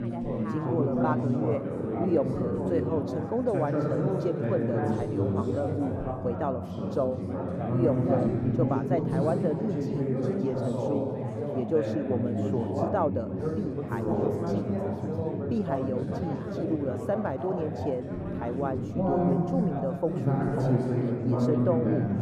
。经过了八个月，郁永河最后成功的完成艰困的采硫磺任务，回到了福州。郁永河就把在台湾的日记集结成书。也就是我们所知道的碧海游记《碧海游记》，《碧海游记》记录了三百多年前台湾许多原住民的风俗民情、野生动物